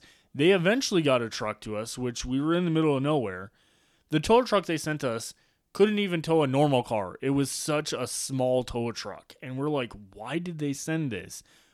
they eventually got a truck to us, which we were in the middle of nowhere. The tow truck they sent us couldn't even tow a normal car, it was such a small tow truck. And we're like, why did they send this?